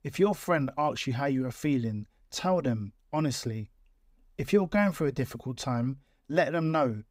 If your friend asks you how you are feeling, tell them honestly. If you're going through a difficult time, let them know.